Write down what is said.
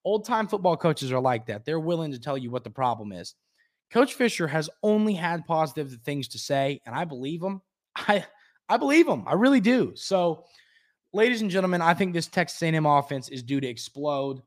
old-time football coaches are like that. They're willing to tell you what the problem is. Coach Fisher has only had positive things to say and I believe him. I I believe him. I really do. So, ladies and gentlemen, I think this Texas A&M offense is due to explode.